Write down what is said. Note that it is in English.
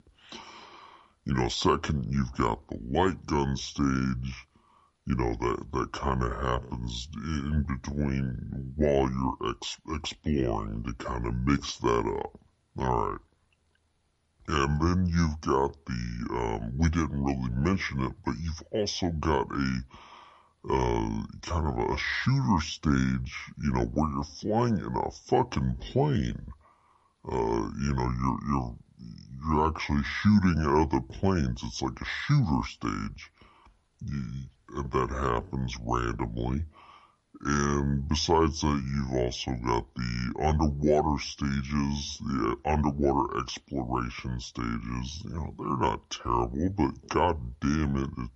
You know. Second, you've got the light gun stage. You know that that kind of happens in between while you're ex- exploring to kind of mix that up. All right. And then you've got the um, we didn't really mention it, but you've also got a. Uh, kind of a shooter stage, you know, where you're flying in a fucking plane. Uh, you know, you're you're you're actually shooting at other planes. It's like a shooter stage you, and that happens randomly. And besides that, you've also got the underwater stages, the underwater exploration stages. You know, they're not terrible, but god damn it,